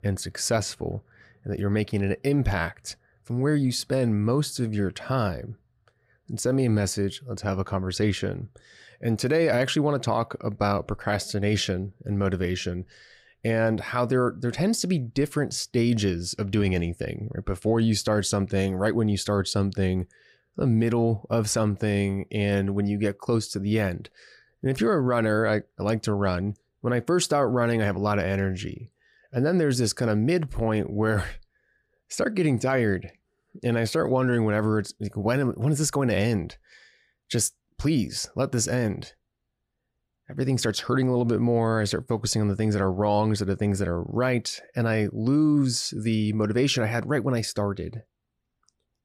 and successful and that you're making an impact from where you spend most of your time, then send me a message. Let's have a conversation. And today, I actually want to talk about procrastination and motivation. And how there, there tends to be different stages of doing anything, right? before you start something, right when you start something, the middle of something, and when you get close to the end. And if you're a runner, I, I like to run. When I first start running, I have a lot of energy. And then there's this kind of midpoint where I start getting tired, and I start wondering whenever it's like, when, when is this going to end? Just, please, let this end. Everything starts hurting a little bit more. I start focusing on the things that are wrong, instead of the things that are right, and I lose the motivation I had right when I started.